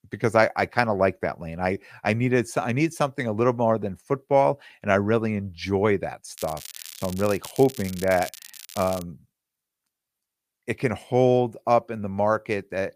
because i i kind of like that lane i i needed so, i need something a little more than football and i really enjoy that stuff so i'm really hoping that um it can hold up in the market that